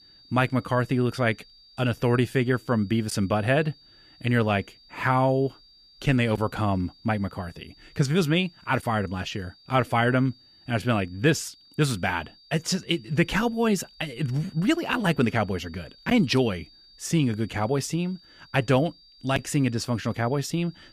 Mike McCarthy looks like an authority figure from Beavis and Butthead, and you're like, "How can they overcome Mike McCarthy?" Because if it was me, I'd have fired him last year. I'd have fired him. And I've been like, this, this was bad. It's just, it, The Cowboys, it, really, I like when the Cowboys are good. I enjoy seeing a good Cowboys team. I don't like seeing a dysfunctional Cowboys team.